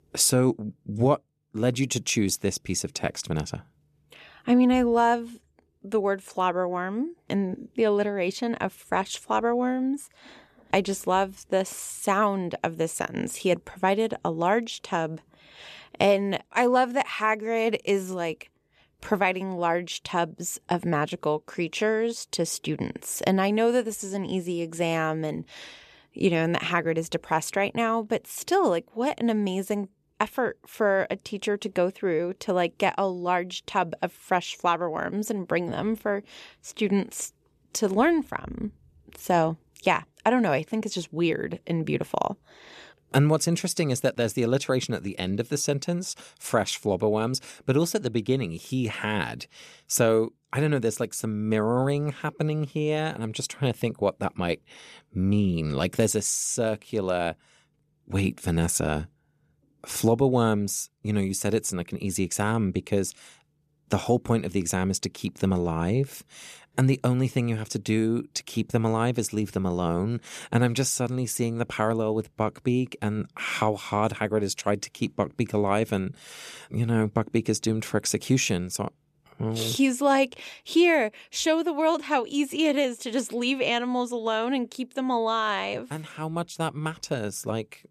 So, what led you to choose this piece of text, Vanessa? I mean, I love the word flabberworm and the alliteration of fresh flabberworms. I just love the sound of this sentence. He had provided a large tub. And I love that Hagrid is like providing large tubs of magical creatures to students. And I know that this is an easy exam and you know, and that Hagrid is depressed right now, but still like what an amazing effort for a teacher to go through to like get a large tub of fresh flower worms and bring them for students to learn from. So yeah, I don't know. I think it's just weird and beautiful. And what's interesting is that there's the alliteration at the end of the sentence, "fresh flobberworms," but also at the beginning, "he had." So I don't know. There's like some mirroring happening here, and I'm just trying to think what that might mean. Like there's a circular. Wait, Vanessa, flobberworms. You know, you said it's like an easy exam because. The whole point of the exam is to keep them alive. And the only thing you have to do to keep them alive is leave them alone. And I'm just suddenly seeing the parallel with Buckbeak and how hard Hagrid has tried to keep Buckbeak alive. And, you know, Buckbeak is doomed for execution. So uh, he's like, here, show the world how easy it is to just leave animals alone and keep them alive. And how much that matters. Like,